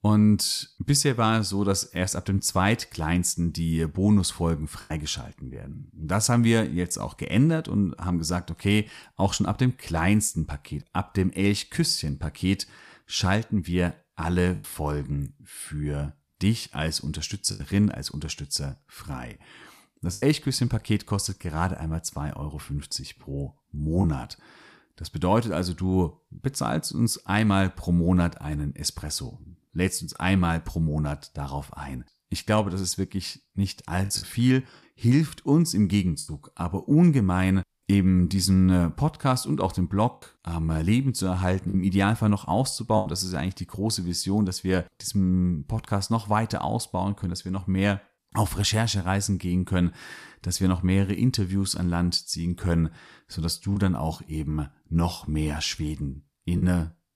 Und bisher war es so, dass erst ab dem zweitkleinsten die Bonusfolgen freigeschalten werden. Das haben wir jetzt auch geändert und haben gesagt, okay, auch schon ab dem kleinsten Paket, ab dem Elchküsschen-Paket schalten wir alle Folgen für dich als Unterstützerin, als Unterstützer frei. Das Elchküsschen-Paket kostet gerade einmal 2,50 Euro pro Monat. Das bedeutet also, du bezahlst uns einmal pro Monat einen Espresso. Lädst uns einmal pro Monat darauf ein. Ich glaube, das ist wirklich nicht allzu viel. Hilft uns im Gegenzug, aber ungemein eben diesen Podcast und auch den Blog am äh, Leben zu erhalten, im Idealfall noch auszubauen. Das ist ja eigentlich die große Vision, dass wir diesen Podcast noch weiter ausbauen können, dass wir noch mehr auf Recherchereisen gehen können, dass wir noch mehrere Interviews an Land ziehen können, sodass du dann auch eben noch mehr Schweden inne